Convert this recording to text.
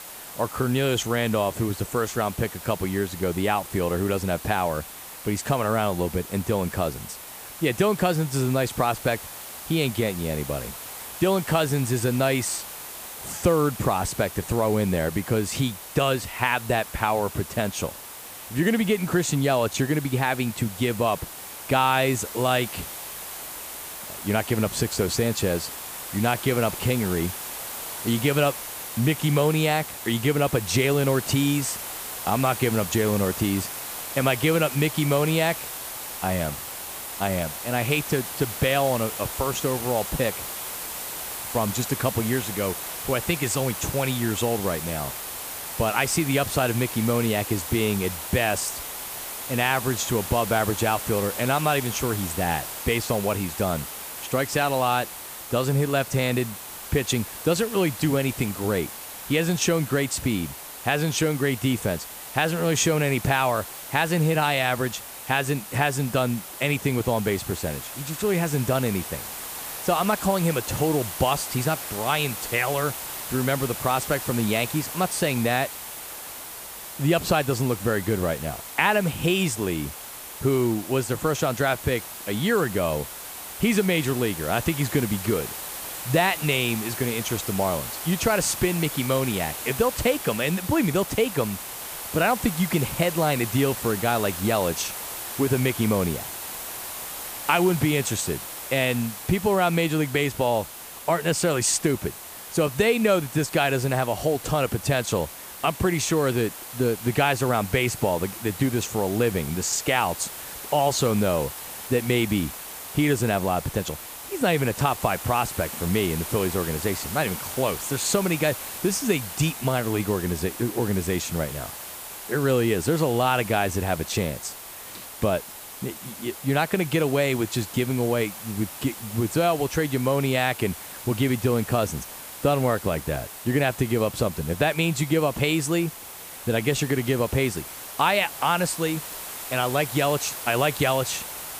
are Cornelius Randolph, who was the first round pick a couple years ago, the outfielder who doesn't have power, but he's coming around a little bit, and Dylan Cousins. Yeah, Dylan Cousins is a nice prospect. He ain't getting you anybody. Dylan Cousins is a nice third prospect to throw in there because he does have that power potential. If you're going to be getting Christian Yelich, you're going to be having to give up guys like, you're not giving up Sixto Sanchez, you're not giving up Kingery, are you giving up Mickey Moniak, are you giving up a Jalen Ortiz? I'm not giving up Jalen Ortiz. Am I giving up Mickey Moniak? I am. I am. And I hate to, to bail on a, a first overall pick from just a couple years ago, who I think is only 20 years old right now. But I see the upside of Mickey Moniak as being, at best, an average to above-average outfielder. And I'm not even sure he's that, based on what he's done. Strikes out a lot, doesn't hit left-handed pitching, doesn't really do anything great. He hasn't shown great speed, hasn't shown great defense, hasn't really shown any power, hasn't hit high average, hasn't, hasn't done anything with on-base percentage. He just really hasn't done anything so i'm not calling him a total bust he's not brian taylor if you remember the prospect from the yankees i'm not saying that the upside doesn't look very good right now adam hazley who was their first-round draft pick a year ago he's a major leaguer i think he's going to be good that name is going to interest the marlins you try to spin mickey moniak if they'll take him and believe me they'll take him but i don't think you can headline a deal for a guy like yelich with a mickey moniak i wouldn't be interested and people around Major League Baseball aren't necessarily stupid. So if they know that this guy doesn't have a whole ton of potential, I'm pretty sure that the the guys around baseball that do this for a living, the scouts, also know that maybe he doesn't have a lot of potential. He's not even a top five prospect for me in the Phillies organization. Not even close. There's so many guys. This is a deep minor league organiza- organization right now. It really is. There's a lot of guys that have a chance, but. You're not going to get away with just giving away with. with well, we'll trade you Moniak and we'll give you Dylan Cousins. Doesn't work like that. You're going to have to give up something. If that means you give up Paisley, then I guess you're going to give up Paisley. I honestly, and I like Yelich. I like Yelich.